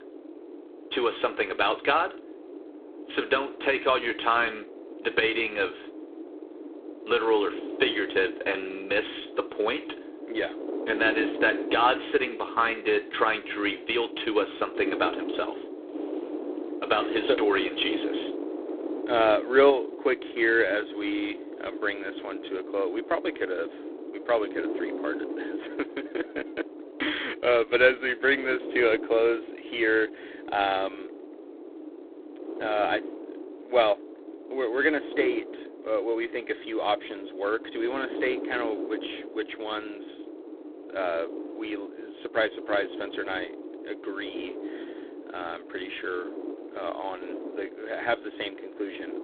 to us something about God. So don't take all your time debating of literal or figurative and miss the point. Yeah. And that is that God's sitting behind it trying to reveal to us something about himself, about his so- story in Jesus. Uh, real quick here as we uh, bring this one to a close, we probably could have we probably could have three parted this. uh, but as we bring this to a close here, um, uh, I th- well, we're, we're gonna state uh, what we think a few options work. Do we want to state kind of which which ones uh, we surprise surprise Spencer and I agree? Uh, I'm pretty sure. Uh, on the have the same conclusion.